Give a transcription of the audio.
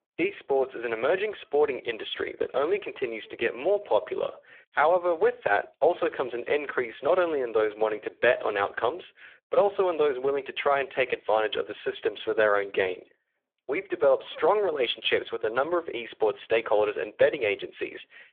Esports is an emerging sporting industry that only continues to get more popular. However, with that also comes an increase not only in those wanting to bet on outcomes, but also in those willing to try and take advantage of the systems for their own gain. We've developed strong relationships with a number of esports stakeholders and betting agencies,